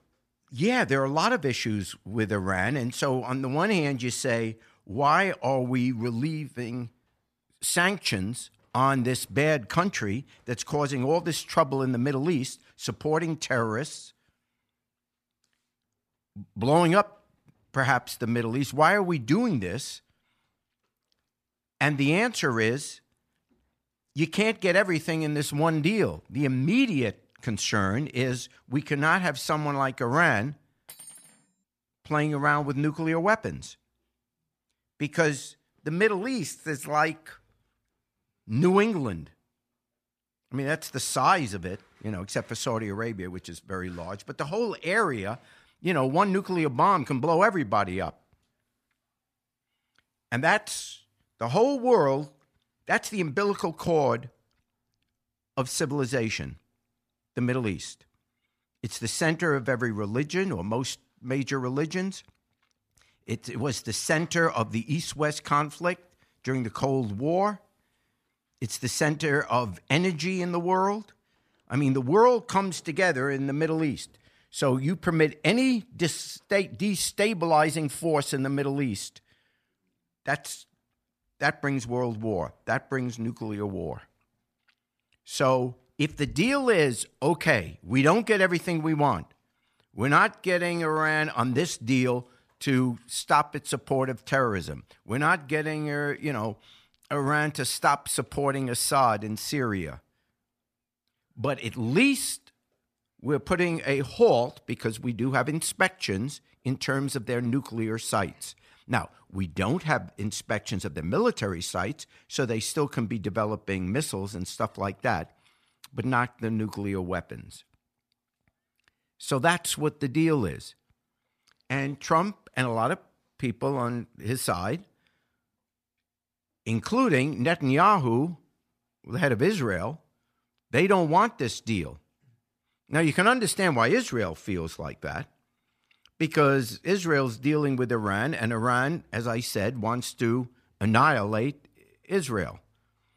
yeah, there are a lot of issues with Iran. And so, on the one hand, you say, why are we relieving sanctions on this bad country that's causing all this trouble in the Middle East, supporting terrorists, blowing up perhaps the Middle East? Why are we doing this? And the answer is, you can't get everything in this one deal. The immediate concern is we cannot have someone like Iran playing around with nuclear weapons. Because the Middle East is like New England. I mean that's the size of it, you know, except for Saudi Arabia which is very large, but the whole area, you know, one nuclear bomb can blow everybody up. And that's the whole world that's the umbilical cord of civilization, the Middle East. It's the center of every religion or most major religions. It, it was the center of the East West conflict during the Cold War. It's the center of energy in the world. I mean, the world comes together in the Middle East. So you permit any destabilizing force in the Middle East, that's. That brings world war. That brings nuclear war. So if the deal is okay, we don't get everything we want, we're not getting Iran on this deal to stop its support of terrorism. We're not getting you know, Iran to stop supporting Assad in Syria. But at least we're putting a halt because we do have inspections in terms of their nuclear sites. Now, we don't have inspections of the military sites, so they still can be developing missiles and stuff like that, but not the nuclear weapons. So that's what the deal is. And Trump and a lot of people on his side, including Netanyahu, the head of Israel, they don't want this deal. Now, you can understand why Israel feels like that. Because Israel's dealing with Iran and Iran, as I said, wants to annihilate Israel.